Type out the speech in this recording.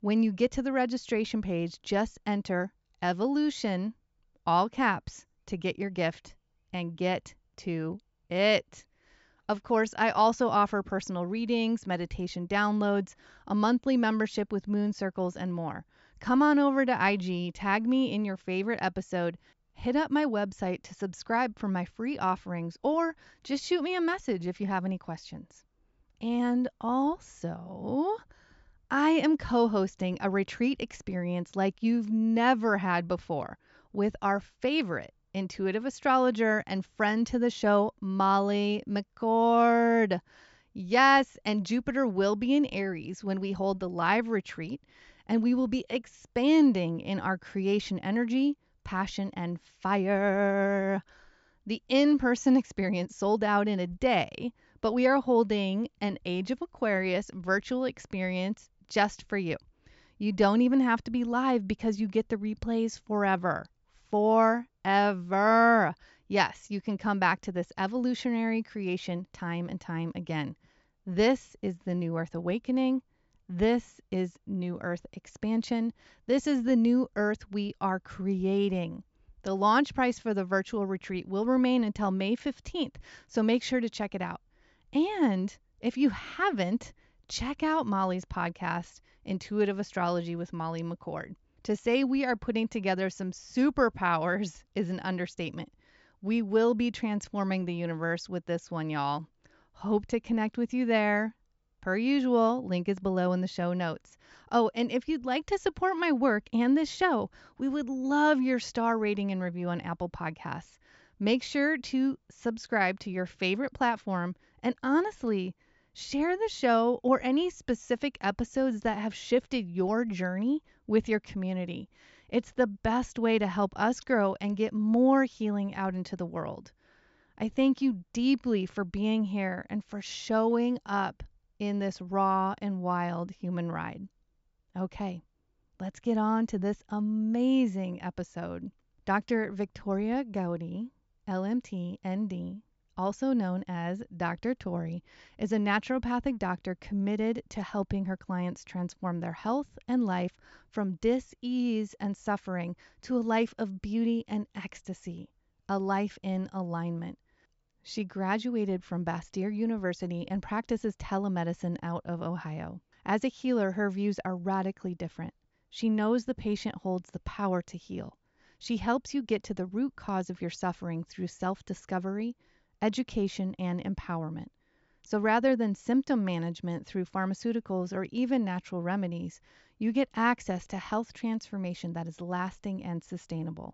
When you get to the registration page, just enter Evolution, all caps, to get your gift and get to it. Of course, I also offer personal readings, meditation downloads, a monthly membership with Moon Circles, and more. Come on over to IG, tag me in your favorite episode, hit up my website to subscribe for my free offerings, or just shoot me a message if you have any questions. And also. I am co hosting a retreat experience like you've never had before with our favorite intuitive astrologer and friend to the show, Molly McCord. Yes, and Jupiter will be in Aries when we hold the live retreat, and we will be expanding in our creation energy, passion, and fire. The in person experience sold out in a day, but we are holding an Age of Aquarius virtual experience. Just for you. You don't even have to be live because you get the replays forever. Forever. Yes, you can come back to this evolutionary creation time and time again. This is the new earth awakening. This is new earth expansion. This is the new earth we are creating. The launch price for the virtual retreat will remain until May 15th, so make sure to check it out. And if you haven't, Check out Molly's podcast, Intuitive Astrology with Molly McCord. To say we are putting together some superpowers is an understatement. We will be transforming the universe with this one, y'all. Hope to connect with you there. Per usual, link is below in the show notes. Oh, and if you'd like to support my work and this show, we would love your star rating and review on Apple Podcasts. Make sure to subscribe to your favorite platform. And honestly, Share the show or any specific episodes that have shifted your journey with your community. It's the best way to help us grow and get more healing out into the world. I thank you deeply for being here and for showing up in this raw and wild human ride. Okay, let's get on to this amazing episode. Dr. Victoria Gowdy, LMT, ND also known as Dr. Tori, is a naturopathic doctor committed to helping her clients transform their health and life from dis-ease and suffering to a life of beauty and ecstasy, a life in alignment. She graduated from Bastyr University and practices telemedicine out of Ohio. As a healer, her views are radically different. She knows the patient holds the power to heal. She helps you get to the root cause of your suffering through self discovery, Education and empowerment. So rather than symptom management through pharmaceuticals or even natural remedies, you get access to health transformation that is lasting and sustainable.